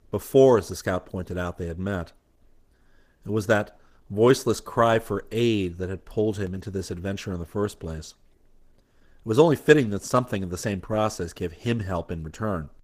before, as the scout pointed out, they had met. It was that voiceless cry for aid that had pulled him into this adventure in the first place. It was only fitting that something of the same process gave him help in return.